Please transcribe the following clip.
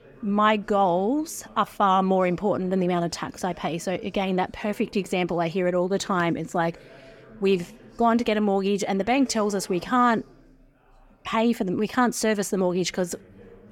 my goals are far more important than the amount of tax I pay. So, again, that perfect example, I hear it all the time. It's like we've gone to get a mortgage and the bank tells us we can't pay for them we can't service the mortgage cuz